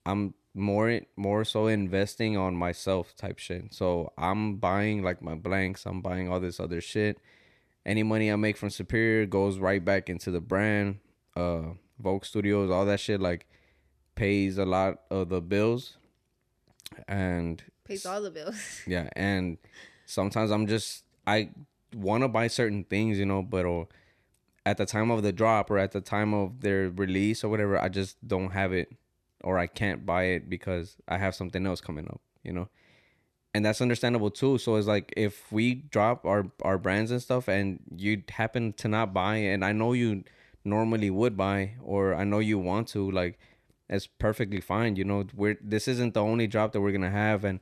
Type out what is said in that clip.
more more so investing on myself type shit so i'm buying like my blanks i'm buying all this other shit any money i make from superior goes right back into the brand uh vogue studios all that shit like pays a lot of the bills and pays all the bills yeah and sometimes i'm just i want to buy certain things you know but uh, at the time of the drop or at the time of their release or whatever i just don't have it or I can't buy it because I have something else coming up, you know? And that's understandable too. So it's like if we drop our our brands and stuff and you happen to not buy and I know you normally would buy or I know you want to, like, it's perfectly fine. You know, we're this isn't the only drop that we're gonna have and